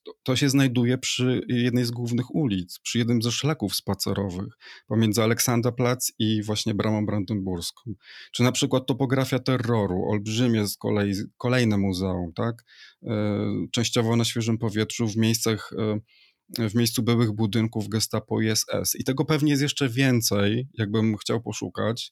To, to się znajduje przy jednej z głównych ulic, przy jednym ze szlaków spacerowych pomiędzy Aleksandra Plac i właśnie Bramą Brandenburską. Czy na przykład topografia terroru, olbrzymie z kolei kolejne muzeum, tak? Yy, częściowo na świeżym powietrzu w miejscach yy, w miejscu byłych budynków Gestapo i SS. I tego pewnie jest jeszcze więcej, jakbym chciał poszukać.